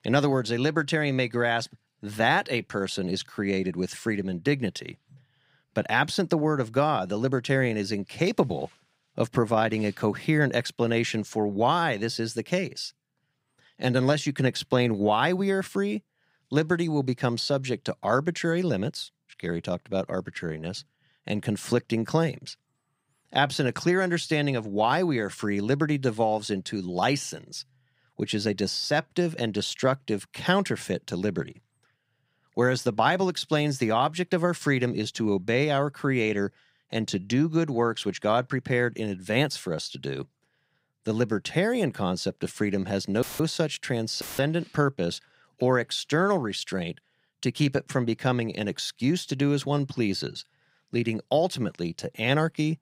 In other words, a libertarian may grasp that a person is created with freedom and dignity, but absent the word of God, the libertarian is incapable of providing a coherent explanation for why this is the case. And unless you can explain why we are free, Liberty will become subject to arbitrary limits, which Gary talked about arbitrariness, and conflicting claims. Absent a clear understanding of why we are free, liberty devolves into license, which is a deceptive and destructive counterfeit to liberty. Whereas the Bible explains the object of our freedom is to obey our Creator and to do good works which God prepared in advance for us to do, the libertarian concept of freedom has no such transcendent purpose or external restraint to keep it from becoming an excuse to do as one pleases leading ultimately to anarchy